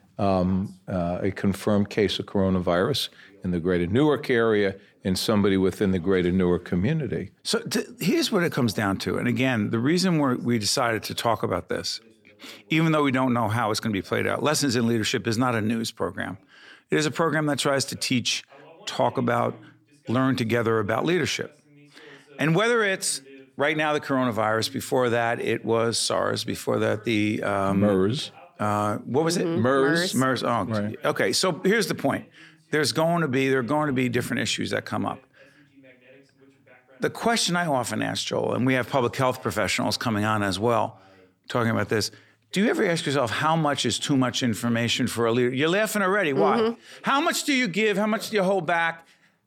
um, uh, a confirmed case of coronavirus in the greater Newark area and somebody within the greater Newark community. So to, here's what it comes down to. And again, the reason we're, we decided to talk about this, even though we don't know how it's going to be played out, Lessons in Leadership is not a news program. It is a program that tries to teach, talk about, learn together about leadership, and whether it's right now the coronavirus. Before that, it was SARS. Before that, the um, MERS. Uh, what was it? Mm-hmm. MERS. MERS. Oh, right. okay. So here's the point: there's going to be there are going to be different issues that come up. The question I often ask Joel, and we have public health professionals coming on as well, talking about this. Do you ever ask yourself how much is too much information for a leader? You're laughing already. Why? Mm-hmm. How much do you give? How much do you hold back?